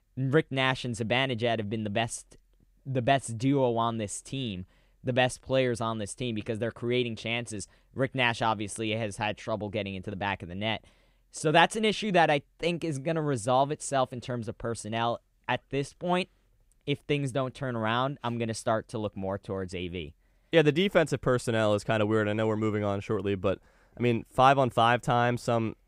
Rick Nash and Zibanejad have been the best the best duo on this team. The best players on this team because they're creating chances. Rick Nash obviously has had trouble getting into the back of the net. So that's an issue that I think is going to resolve itself in terms of personnel. At this point, if things don't turn around, I'm going to start to look more towards AV. Yeah, the defensive personnel is kind of weird. I know we're moving on shortly, but I mean, five on five time, some